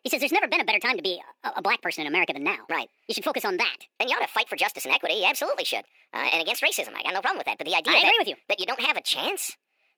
He says there's never been a better time to be a, a black person in America than now. Right. You should focus on that. And you ought to fight for justice and equity. You absolutely should. Uh, and against racism. I got no problem with that. But the idea I that, agree with you. that you don't have a chance,